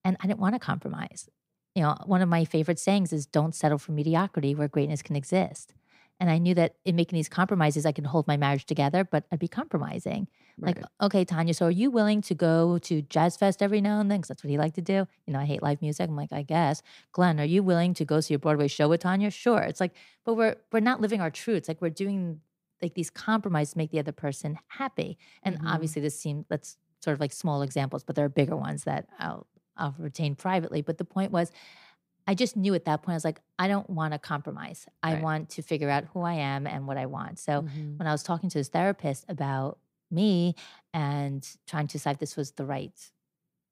and i didn't want to compromise you know one of my favorite sayings is don't settle for mediocrity where greatness can exist and I knew that in making these compromises I can hold my marriage together, but I'd be compromising. Right. Like, okay, Tanya, so are you willing to go to Jazz Fest every now and then? Cause that's what he liked to do. You know, I hate live music. I'm like, I guess. Glenn, are you willing to go see your Broadway show with Tanya? Sure. It's like, but we're we're not living our truths. Like we're doing like these compromises to make the other person happy. And mm-hmm. obviously this seemed that's sort of like small examples, but there are bigger ones that I'll I'll retain privately. But the point was. I just knew at that point, I was like, I don't want to compromise. I right. want to figure out who I am and what I want. So, mm-hmm. when I was talking to this therapist about me and trying to decide if this was the right